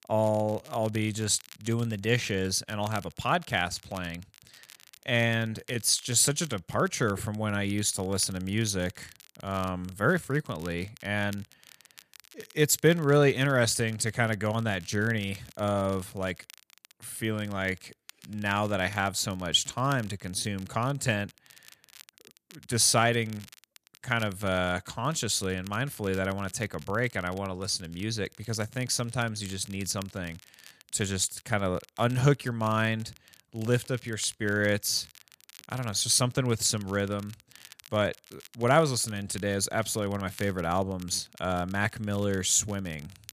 i'll, I'll be just doing the dishes and i'll have a podcast playing and it's just such a departure from when I used to listen to music um, very frequently. And it's been really interesting to kind of go on that journey of like feeling like now that I have so much time to consume content, deciding kind of uh, consciously and mindfully that I want to take a break and I want to listen to music because I think sometimes you just need something to just kind of unhook your mind. Lift up your spirits. I don't know. So, something with some rhythm. But what I was listening to today is absolutely one of my favorite albums, uh, Mac Miller Swimming.